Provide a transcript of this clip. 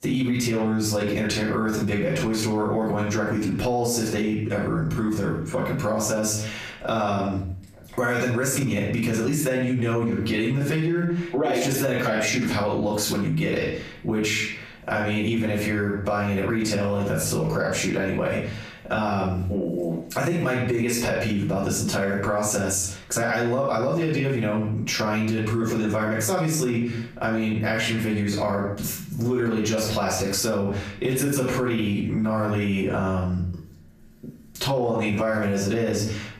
the e retailers like Entertainment Earth and Big Bad Toy Store or going directly through Pulse if they ever improve their fucking process. Um, rather than risking it because at least then you know you're getting the figure. Right. It's just then a crapshoot right. of how it looks when you get it. Which I mean, even if you're buying it at retail, like that's still a crapshoot anyway. Um, I think my biggest pet peeve about this entire process, because I, I love, I love the idea of you know trying to improve it for the environment. Because obviously, I mean, action figures are literally just plastic, so it's it's a pretty gnarly um, toll on the environment as it is.